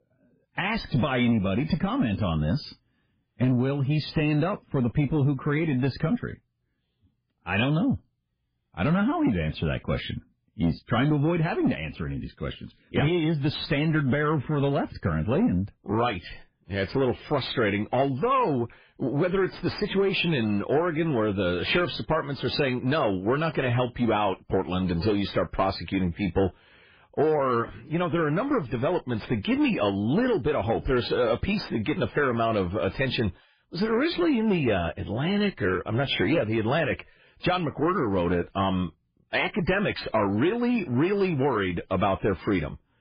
asked by anybody to comment on this and will he stand up for the people who created this country i don't know i don't know how he'd answer that question he's trying to avoid having to answer any of these questions yeah. but he is the standard bearer for the left currently and right yeah, it's a little frustrating. Although whether it's the situation in Oregon where the sheriff's departments are saying, "No, we're not going to help you out, Portland," until you start prosecuting people, or you know, there are a number of developments that give me a little bit of hope. There's a piece that getting a fair amount of attention. Was it originally in the uh, Atlantic? Or I'm not sure. Yeah, the Atlantic. John McWhorter wrote it. Um, Academics are really, really worried about their freedom.